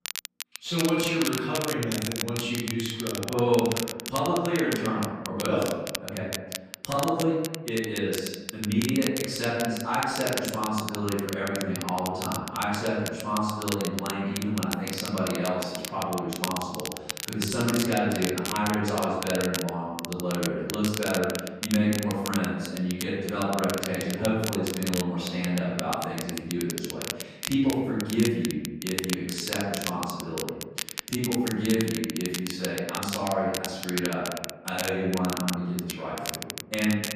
so what's your recovery method once you do scrub oh publicly or internally or both, both. okay publicly it is immediate acceptance. I accept responsibility for everything all the time. I accept responsibility and blame even when I think somebody else is probably responsible because somebody's got to do it and the high road's always better than the long the low road. It looks better. You make more friends and you get develop a reputation, hopefully it's being a little more stand-up about things if you do it this way. People forgive you if you accept responsibility. People forgive you if you say, I'm sorry, I screwed up. I owe you one, I'm gonna get this right for you. And